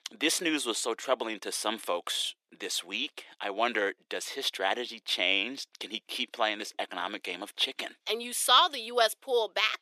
this news was so troubling to some folks. This week, I wonder does his strategy change? Can he keep playing this economic game of chicken? And you saw the U.S. pull back